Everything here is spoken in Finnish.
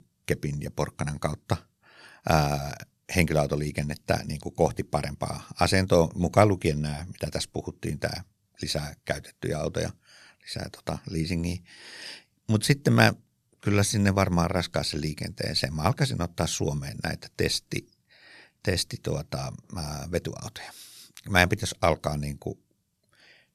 kepin ja porkkanan kautta ää, henkilöautoliikennettä niin kuin kohti parempaa asentoa. Mukaan lukien nämä, mitä tässä puhuttiin, tämä, lisää käytettyjä autoja, lisää tota, leasingia. Mutta sitten mä kyllä sinne varmaan liikenteen liikenteeseen. Mä alkaisin ottaa Suomeen näitä testi testivetuautoja. Tuota, mä en pitäisi alkaa niinku